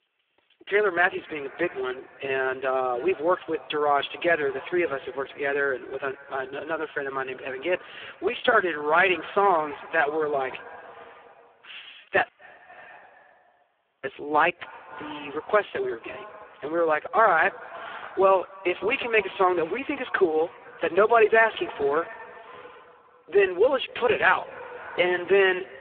Taylor Matthews being a big one, and uh, we've worked with Daraj together. The three of us have worked together, and with an, another friend of mine named Evan Gibb, we started writing songs that were like f- that wise like the requests that we were getting. And we were like, "All right, well, if we can make a song that we think is cool that nobody's asking for, then we'll just put it out." and then